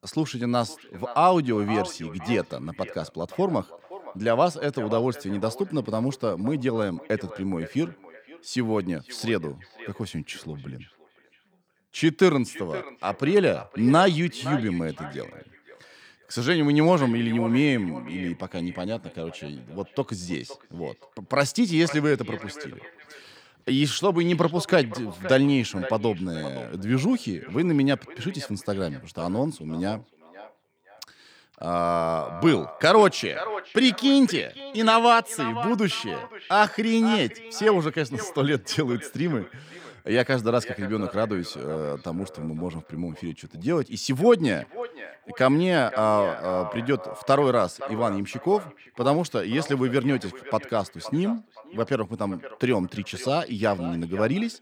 слушаете нас в аудиоверсии где-то на подкаст-платформах, для вас это удовольствие недоступно, потому что мы делаем этот прямой эфир сегодня, в среду. Какое сегодня число, блин? 14 апреля на YouTube мы это делаем. К сожалению, мы не можем или не умеем или пока непонятно, короче, вот только здесь. Вот, простите, если вы это пропустили. И чтобы не пропускать в дальнейшем подобные движухи, вы на меня подпишитесь в Инстаграме, потому что анонс у меня э, был. Короче, прикиньте, инновации, будущее, охренеть. Все уже, конечно, сто лет делают стримы. Я каждый раз, как ребенок, радуюсь э, тому, что мы можем в прямом эфире что-то делать. И сегодня Ко мне а, а, придет второй раз Иван Ямщиков, потому что если вы вернетесь к подкасту с ним, во-первых, мы там трем три часа и явно не